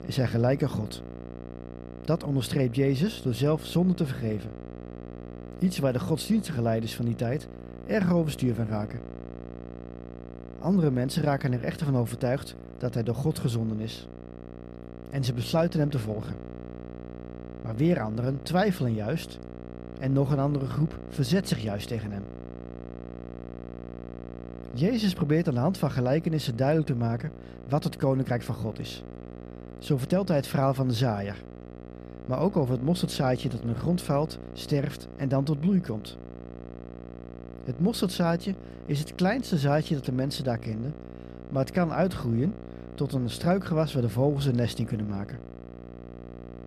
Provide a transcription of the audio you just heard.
is Hij gelijk aan God. Dat onderstreept Jezus door zelf zonden te vergeven. Iets waar de godsdienstige leiders van die tijd erg overstuur van raken. Andere mensen raken er echter van overtuigd dat Hij door God gezonden is. En ze besluiten Hem te volgen. Maar weer anderen twijfelen juist en nog een andere groep verzet zich juist tegen Hem. Jezus probeert aan de hand van gelijkenissen duidelijk te maken wat het Koninkrijk van God is. Zo vertelt hij het verhaal van de zaaier, maar ook over het mosterdzaadje dat in de grond valt, sterft en dan tot bloei komt. Het mosterdzaadje is het kleinste zaadje dat de mensen daar kenden, maar het kan uitgroeien tot een struikgewas waar de vogels een nesting kunnen maken.